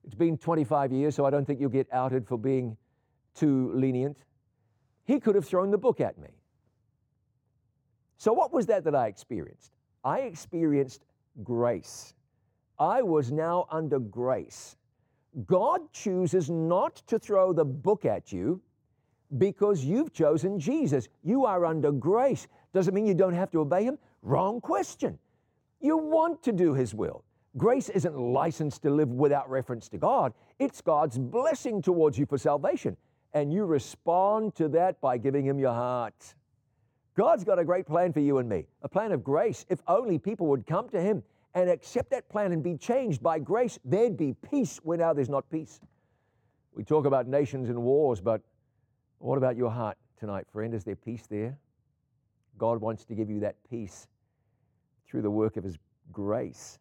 It's been 25 years, so I don't think you'll get outed for being too lenient. He could have thrown the book at me. So what was that that I experienced? I experienced grace. I was now under grace. God chooses not to throw the book at you because you've chosen Jesus. You are under grace. Does it mean you don't have to obey him? Wrong question. You want to do his will. Grace isn't licensed to live without reference to God. It's God's blessing towards you for salvation. And you respond to that by giving Him your heart. God's got a great plan for you and me, a plan of grace. If only people would come to Him and accept that plan and be changed by grace, there'd be peace where now there's not peace. We talk about nations and wars, but what about your heart tonight, friend? Is there peace there? God wants to give you that peace through the work of His grace.